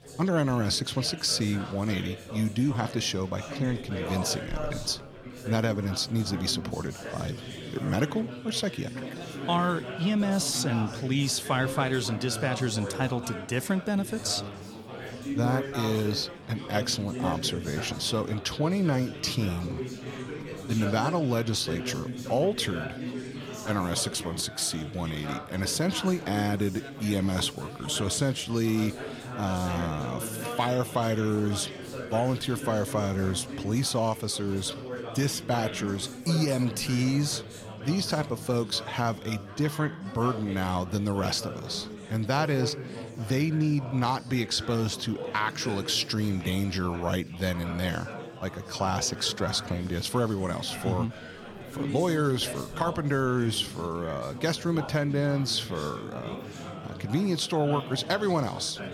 under NRS 616C 180, you do have to show by clear and convincing evidence. And that evidence needs to be supported by either medical or psychiatric. Are EMS and police, firefighters, and dispatchers entitled to different benefits? That is an excellent observation. So in 2019, the Nevada legislature altered NRS 616C 180 and essentially added EMS workers. So essentially, uh, firefighters, volunteer firefighters, police officers, dispatchers emts these type of folks have a different burden now than the rest of us and that is they need not be exposed to actual extreme danger right then and there like a classic stress claim is for everyone else for mm-hmm. for lawyers for carpenters for uh, guest room attendants for uh, uh, convenience store workers everyone else